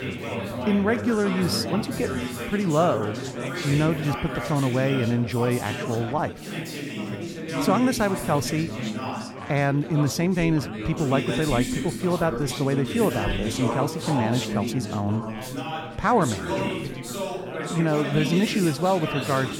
in regular use, once you get pretty low, you know, to just put the phone away and enjoy actual life. So I'm going to side with Kelsey. And in the same vein as people like what they like, people feel about this the way they feel about this. And Kelsey can manage Kelsey's own power management. You know, there's an issue as well with regard